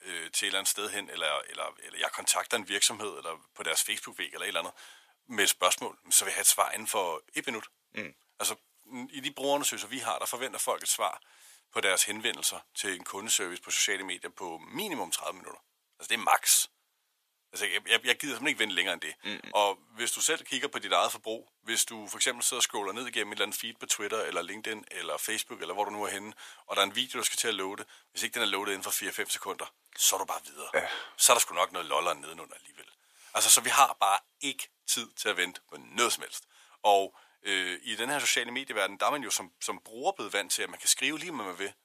øh, til et eller andet sted hen, eller, eller eller jeg kontakter en virksomhed eller på deres Facebook-væg, eller et eller andet med et spørgsmål, så vil jeg have et svar inden for et minut. Mm. Altså i de brugerundersøgelser, vi har, der forventer folk et svar på deres henvendelser til en kundeservice på sociale medier på minimum 30 minutter. Altså, det er max. Altså, jeg, jeg gider simpelthen ikke vente længere end det. Mm-hmm. Og hvis du selv kigger på dit eget forbrug, hvis du for eksempel sidder og scroller ned igennem et eller andet feed på Twitter, eller LinkedIn, eller Facebook, eller hvor du nu er henne, og der er en video, du skal til at loade, hvis ikke den er loadet inden for 4-5 sekunder, så er du bare videre. Yeah. Så er der sgu nok noget lolleren nedenunder alligevel. Altså, så vi har bare ikke tid til at vente på noget som helst. Og... I den her sociale medieverden, der er man jo som, som bruger blevet vant til, at man kan skrive lige, med man vil,